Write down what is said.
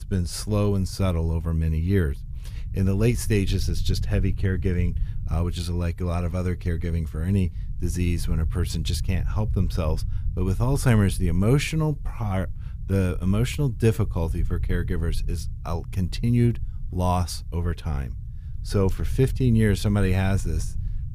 been slow and subtle over many years in the late stages it's just heavy caregiving uh, which is like a lot of other caregiving for any disease when a person just can't help themselves. but with alzheimer's, the emotional part, the emotional difficulty for caregivers is a continued loss over time. so for 15 years somebody has this,